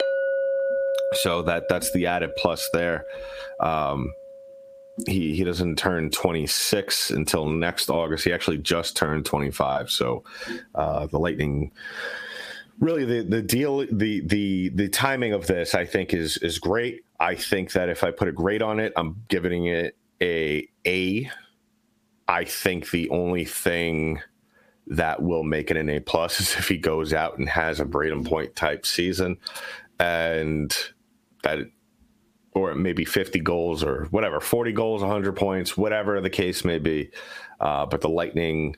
So that, that's the added plus there. Um, he he doesn't turn 26 until next August. He actually just turned 25. So uh, the Lightning really the, the deal the the the timing of this I think is, is great. I think that if I put a grade on it, I'm giving it a A. I think the only thing that will make it an A plus is if he goes out and has a Braden Point type season and that or maybe 50 goals or whatever 40 goals 100 points whatever the case may be uh but the lightning